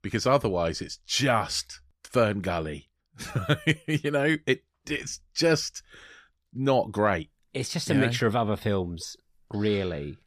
because otherwise it's just Fern Gully. you know, it it's just not great. It's just a you mixture know? of other films, really.